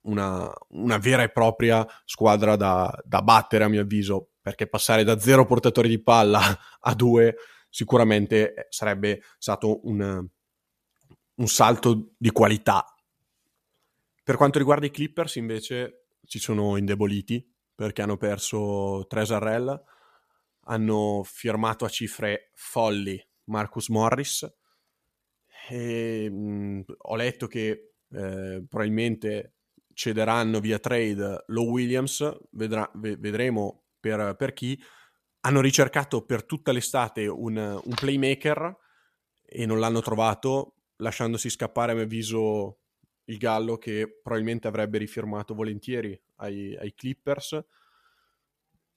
una, una vera e propria squadra da, da battere a mio avviso perché passare da zero portatori di palla a due. Sicuramente sarebbe stato un, un salto di qualità. Per quanto riguarda i clippers, invece, si sono indeboliti perché hanno perso Tresorrell. Hanno firmato a cifre folli Marcus Morris. E, mh, ho letto che eh, probabilmente cederanno via trade low Williams. Vedra- vedremo per, per chi. Hanno ricercato per tutta l'estate un, un playmaker e non l'hanno trovato, lasciandosi scappare a mio avviso il Gallo che probabilmente avrebbe rifirmato volentieri ai, ai Clippers.